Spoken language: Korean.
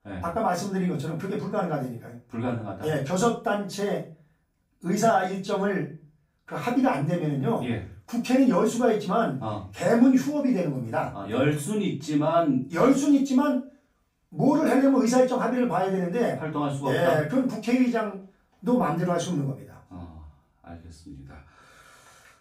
네. 아까 말씀드린 것처럼 그게 불가능하다니까요. 불가능하다. 예, 교섭단체 의사 일정을 그 합의가 안 되면요. 예. 국회는 열 수가 있지만 어. 개문휴업이 되는 겁니다. 아, 열순 있지만 열순 있지만 뭐를 하려면 의사 일정 합의를 봐야 되는데 활동할 수가 예, 없다. 그건 국회의장도 마음대로 할수 없는 겁니다. 아, 어, 알겠습니다.